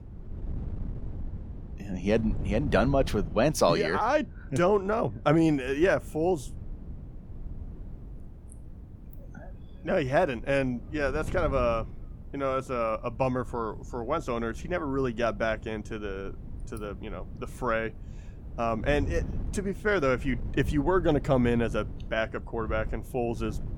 He hadn't he hadn't done much with Wentz all yeah, year. I don't know. I mean, yeah, Foles. No, he hadn't, and yeah, that's kind of a you know, as a, a bummer for for Wentz owners. He never really got back into the to the you know the fray. Um, and it, to be fair, though, if you if you were going to come in as a backup quarterback, and Foles is